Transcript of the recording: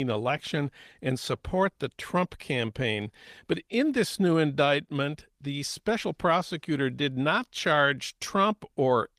election and support the Trump campaign. But in this new indictment, the special prosecutor did not charge Trump or